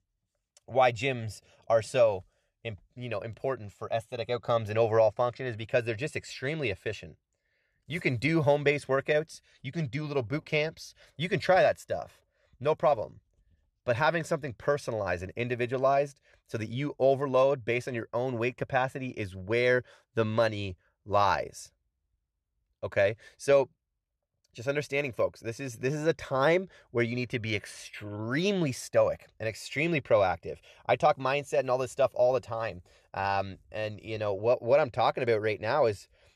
Why gyms are so you know, important for aesthetic outcomes and overall function is because they're just extremely efficient. You can do home based workouts, you can do little boot camps, you can try that stuff, no problem. But having something personalized and individualized so that you overload based on your own weight capacity is where the money lies. Okay? So, just understanding, folks. This is this is a time where you need to be extremely stoic and extremely proactive. I talk mindset and all this stuff all the time, um, and you know what what I'm talking about right now is